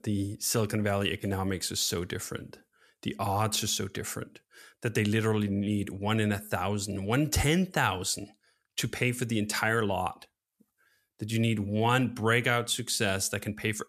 the silicon valley economics is so different the odds are so different that they literally need one in a thousand one ten thousand to pay for the entire lot that you need one breakout success that can pay for